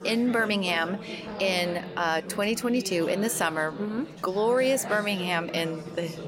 in Birmingham in uh 2022 in the summer. Mm-hmm. Glorious Birmingham in the